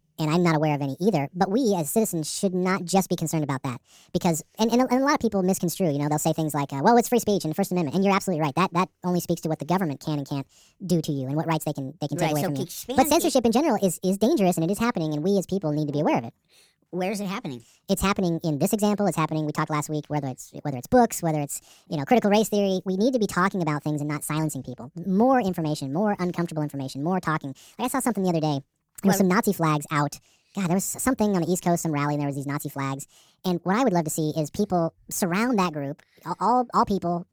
and I'm not aware of any either. But we as citizens should not just be concerned about that, because and and a, and a lot of people misconstrue. You know, they'll say things like, uh, "Well, it's free speech and the First Amendment," and you're absolutely right. That that only speaks to what the government can and can't. Do to you and what rights they can they can take right. away so from you. Spans, but censorship it, in general is is dangerous and it is happening. And we as people need to be aware of it. Where is it happening? It's happening in this example. It's happening. We talked last week whether it's whether it's books, whether it's you know critical race theory. We need to be talking about things and not silencing people. More information, more uncomfortable information, more talking. Like I saw something the other day. There were well, some Nazi flags out god, there was something on the east coast, some rally, and there was these nazi flags. and what i would love to see is people surround that group, all, all, all people